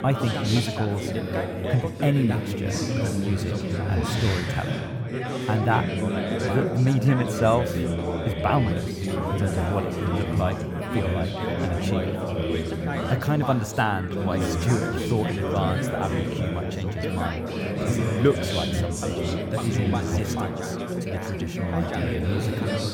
I think musicals can be any mixture of music and storytelling and that the medium itself is boundless in terms of what it can look like feel like and achieve I kind of understand why Stewart thought in advance that Avenue Q might change his mind because it looks like something that is in resistance to the traditional idea of a musical